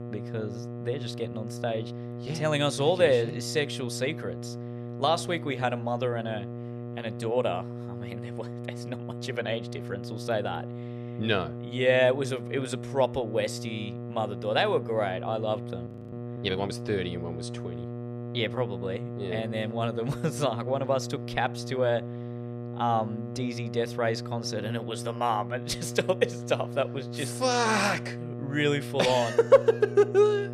because they're just getting on stage, yeah, telling us all their sexual secrets. Last week we had a mother and a and a daughter. I mean, there was, there's not much of an age difference. We'll say that. No. Yeah, it was a it was a proper Westy mother daughter. They were great. I loved them. Yeah, but one was thirty and one was twenty. Yeah, probably. Yeah. And then one of them was like one of us took caps to a. Um, DZ Death Rays concert, and it was the mom, and just all this stuff that was just fuck really full on.